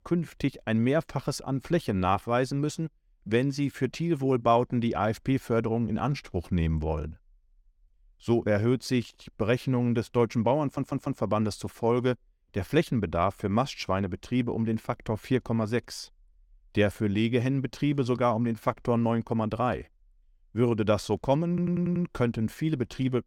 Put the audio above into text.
künftig ein Mehrfaches an Flächen nachweisen müssen, wenn sie für Tierwohlbauten die afp förderung in Anspruch nehmen wollen. So erhöht sich die Berechnung des Deutschen Bauernverbandes zufolge der Flächenbedarf für Mastschweinebetriebe um den Faktor 4,6, der für Legehennenbetriebe sogar um den Faktor 9,3. Würde das so kommen, könnten viele Betriebe